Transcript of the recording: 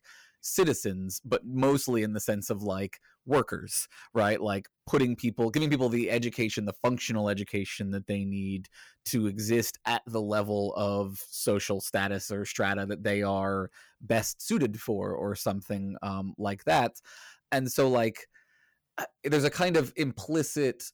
Citizens, but mostly in the sense of like workers, right? Like putting people, giving people the education, the functional education that they need to exist at the level of social status or strata that they are best suited for, or something um, like that. And so, like, there's a kind of implicit,